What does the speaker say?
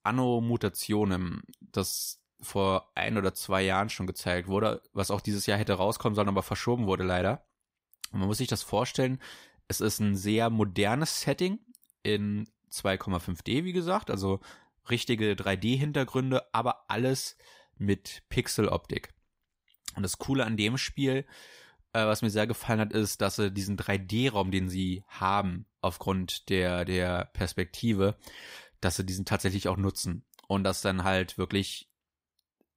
Anno Mutationem das vor ein oder zwei Jahren schon gezeigt wurde was auch dieses Jahr hätte rauskommen sollen aber verschoben wurde leider und man muss sich das vorstellen es ist ein sehr modernes Setting in 2,5D wie gesagt also richtige 3D-Hintergründe, aber alles mit Pixel-Optik. Und das Coole an dem Spiel, äh, was mir sehr gefallen hat, ist, dass sie diesen 3D-Raum, den sie haben, aufgrund der der Perspektive, dass sie diesen tatsächlich auch nutzen und dass dann halt wirklich,